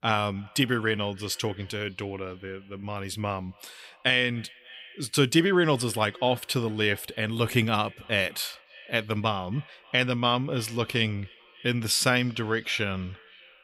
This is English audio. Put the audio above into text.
Debbie Reynolds is talking to her daughter, the the Marnie's mum, and So Debbie Reynolds is like off to the left and looking up at at the mum, and the mum is looking in the same direction,